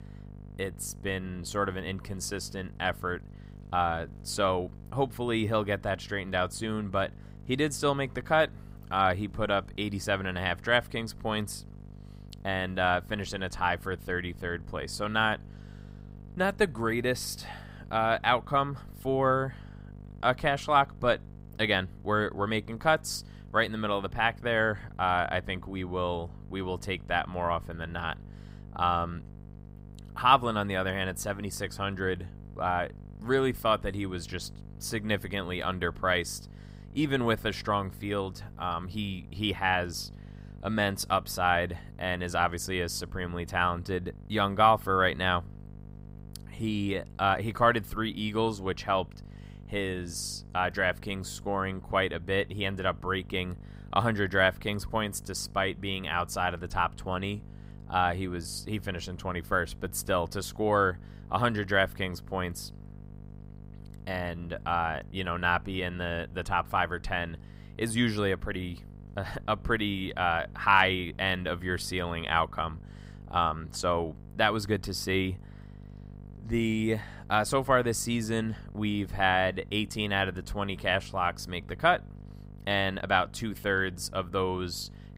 it's been sort of an inconsistent effort uh, so hopefully he'll get that straightened out soon but he did still make the cut uh, he put up 87.5 draftkings points and uh, finished in a tie for 33rd place so not, not the greatest uh, outcome for a cash lock but again're we we're making cuts right in the middle of the pack there uh, I think we will we will take that more often than not um Hovlin on the other hand at 7600 uh, really thought that he was just significantly underpriced even with a strong field um, he he has immense upside and is obviously a supremely talented young golfer right now. He uh, he carded three eagles, which helped his uh, DraftKings scoring quite a bit. He ended up breaking hundred DraftKings points despite being outside of the top twenty. Uh, he was he finished in twenty first, but still to score hundred DraftKings points and uh, you know not be in the, the top five or ten is usually a pretty a, a pretty uh, high end of your ceiling outcome. Um, so that was good to see. The uh, so far this season, we've had eighteen out of the twenty cash locks make the cut, and about two thirds of those